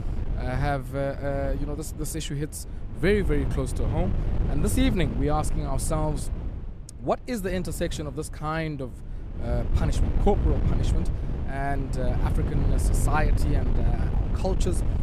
uh, have uh, uh, you know this this issue hits very very close to home and this evening we're asking ourselves what is the intersection of this kind of uh, punishment corporal punishment and uh, african society and uh, our cultures